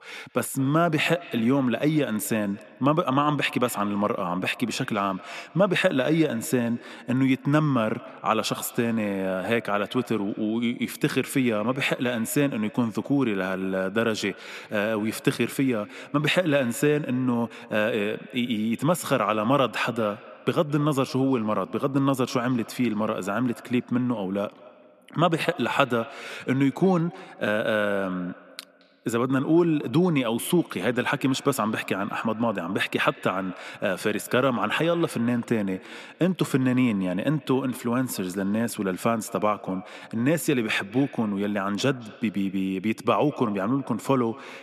بس ما بحق اليوم لأي إنسان ما, ب... ما عم بحكي بس عن المرأة عم بحكي بشكل عام ما بحق لأي إنسان أنه يتنمر على شخص تاني هيك على تويتر و... ويفتخر فيها ما بحق لإنسان لأ أنه يكون ذكوري لهالدرجة ويفتخر فيها ما بحق لإنسان لأ أنه يتمسخر على مرض حدا بغض النظر شو هو المرض، بغض النظر شو عملت فيه المرض اذا عملت كليب منه او لا ما بحق لحدا انه يكون اذا بدنا نقول دوني او سوقي، هذا الحكي مش بس عم بحكي عن احمد ماضي عم بحكي حتى عن فارس كرم، عن حي الله فنان تاني انتوا فنانين يعني انتوا انفلونسرز للناس وللفانس تبعكم، الناس يلي بحبوكم واللي عن جد بيتبعوكم وبيعملوا فولو